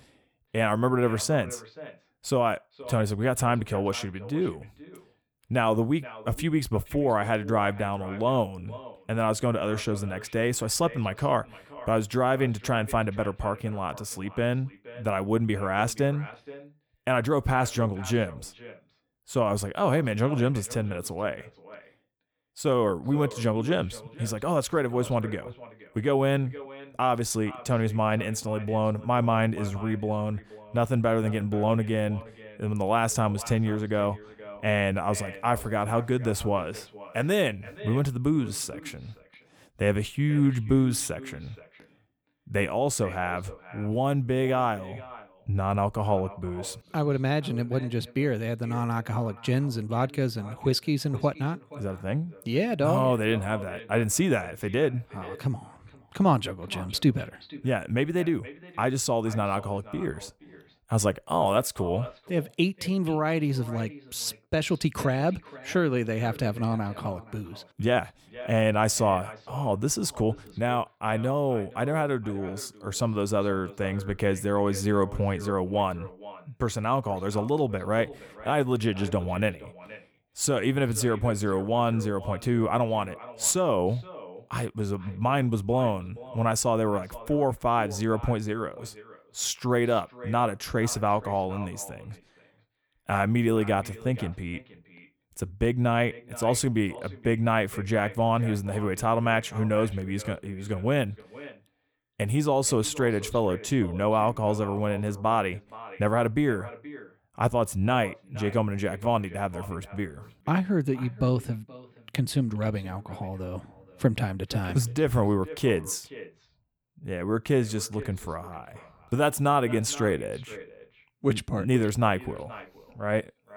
and I remembered it ever since. So I Tony's like, We got time to kill. What should we do? Now the week a few weeks before I had to drive down alone and then I was going to other shows the next day. So I slept in my car, but I was driving to try and find a better parking lot to sleep in that I wouldn't be harassed in. And I drove past Jungle Gyms. So I was like, Oh hey man, Jungle Gyms is ten minutes away. So, we went to Jungle Gyms. He's like, "Oh, that's great. I've always wanted to go." We go in, obviously, Tony's mind instantly blown. My mind is reblown. Nothing better than getting blown again, and when the last time was 10 years ago, and I was like, "I forgot how good this was." And then, we went to the booze section. They have a huge booze section. They also have one big aisle Non alcoholic booze. I would imagine it wasn't just beer. They had the non alcoholic gins and vodkas and whiskeys and whatnot. Is that a thing? Yeah, dog. Oh, no, they didn't have that. I didn't see that. If they did. Oh, come on. Come on, Jungle Gyms. Do better. Yeah, maybe they do. I just saw these non alcoholic beers. I was like, oh, that's cool. They have 18 varieties of like specialty crab. Surely they have to have non-alcoholic booze. Yeah. And I saw, oh, this is cool. Now I know I know how to duels or some of those other things because they're always 0.01% alcohol. There's a little bit, right? And I legit just don't want any. So even if it's 0.01, 0.2, I don't want it. So I was a mind was blown when I saw there were like four or five zero straight up, not a trace of alcohol in these things. I immediately got to thinking, Pete, it's a big night. It's also gonna be a big night for Jack Vaughn. He was in the heavyweight title match. Who knows? Maybe he's gonna he was gonna win. And he's also a straight edge fellow too. No alcohol's ever went in his body. Never had a beer. I thought tonight, Jake Oman and Jack Vaughn need to have their first beer. I heard that you both have consumed rubbing alcohol though from time to time. It was different. We were kids. Yeah we were kids just looking for a high that's not against straight edge, which part? Neither is NyQuil, right?